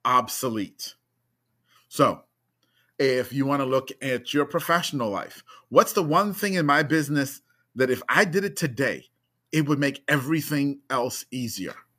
Obsolete. So if you want to look at your professional life, what's the one thing in my business that if I did it today, it would make everything else easier?